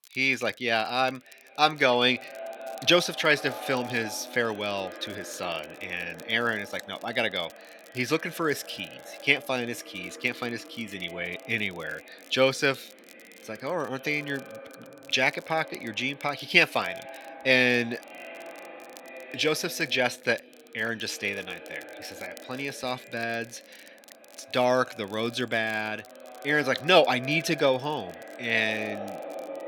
he's like yeah i'm i'm going joseph tries to film his farewell to his son and aaron is like no i gotta go he's looking for his keys he can't find his keys he can't find his keys anyway, anywhere joseph is like oh aren't they in your jacket pocket your jean pocket you can't find them and joseph suggests that aaron just stay the night there he says i have plenty of soft beds it's dark the roads are bad aaron's like no i need to go home and